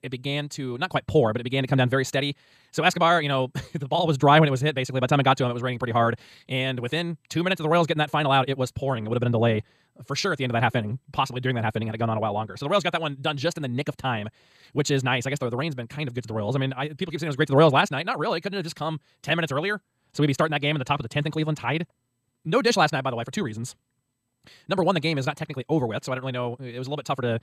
it began to not quite pour, but it began to come down very steady. So Escobar, you know, the ball was dry when it was hit, basically. By the time it got to him, it was raining pretty hard. And within two minutes of the Royals getting that final out, it was pouring. It would have been a delay for sure at the end of that half inning possibly during that half inning had it gone on a while longer. So the Royals got that one done just in the nick of time, which is nice. I guess the the rain's been kind of good to the Royals. I mean, I people keep saying it was great to the Royals last night. Not really. Couldn't it have just come ten minutes earlier? So we'd be starting that game in the top of the tenth in Cleveland tied. No dish last night, by the way, for two reasons. Number one, the game is not technically over with, so I don't really know it was a little bit tougher to